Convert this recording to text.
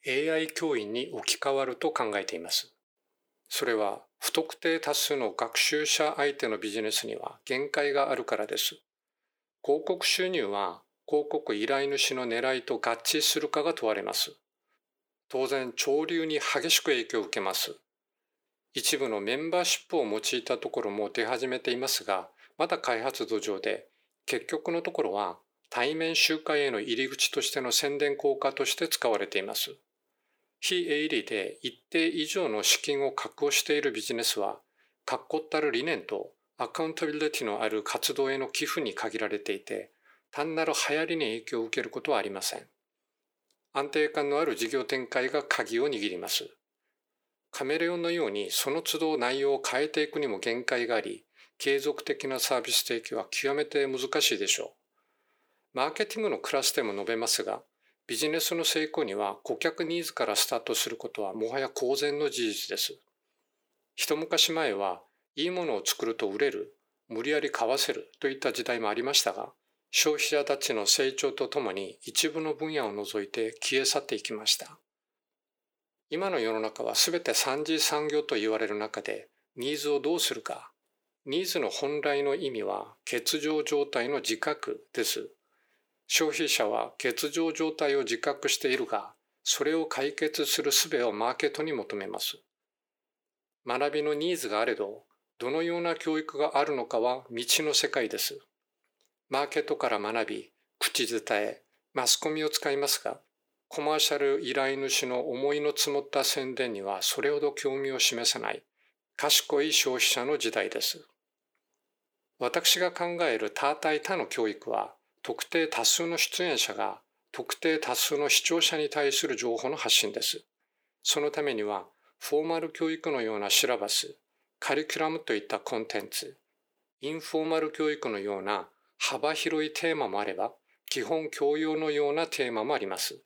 AI 教員に置き換わると考えています。それは不特定多数の学習者相手のビジネスには限界があるからです。広告収入は広告依頼主の狙いと合致するかが問われます。当然、潮流に激しく影響を受けます。一部のメンバーシップを用いたところも出始めていますが、まだ開発土壌で、結局のところは、対面集会への入り口としての宣伝効果として使われています。非営利で一定以上の資金を確保しているビジネスは、確固っったる理念とアカウントビルティのある活動への寄付に限られていて、単なる流行りに影響を受けることはありません。安定感のある事業展開が鍵を握ります。カメレオンのようにその都度内容を変えていくにも限界があり、継続的なサービス提供は極めて難しいでしょう。マーケティングのクラスでも述べますがビジネスの成功には顧客ニーズからスタートすることはもはや公然の事実です一昔前はいいものを作ると売れる無理やり買わせるといった時代もありましたが消費者たちの成長とともに一部の分野を除いて消え去っていきました今の世の中は全て三次産業と言われる中でニーズをどうするかニーズの本来の意味は欠場状態の自覚です消費者は欠場状態を自覚しているが、それを解決する術をマーケットに求めます。学びのニーズがあれど、どのような教育があるのかは道の世界です。マーケットから学び、口伝え、マスコミを使いますが、コマーシャル依頼主の思いの積もった宣伝にはそれほど興味を示さない、賢い消費者の時代です。私が考える多対多の教育は、特定多数の出演者が特定多数の視聴者に対する情報の発信です。そのためには、フォーマル教育のようなシラバス、カリキュラムといったコンテンツ、インフォーマル教育のような幅広いテーマもあれば、基本教養のようなテーマもあります